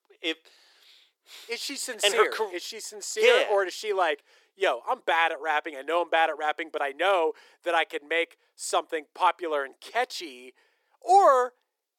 If is she sincere? Her, is she sincere, yeah. or is she like? yo i'm bad at rapping i know i'm bad at rapping but i know that i can make something popular and catchy or